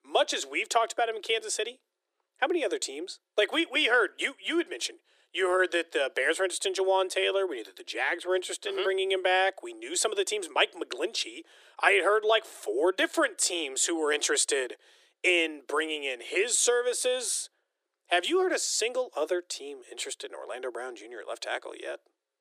much as we've talked about him in Kansas City, how many other teams? Like we, we heard, you, you had mentioned. You heard that the Bears were interested in Jawan Taylor. We knew that the Jags were interested mm-hmm. in bringing him back. We knew some of the teams. Mike McGlinchey. I had heard like four different teams who were interested in bringing in his services. Have you heard a single other team interested in Orlando Brown Jr. at left tackle yet?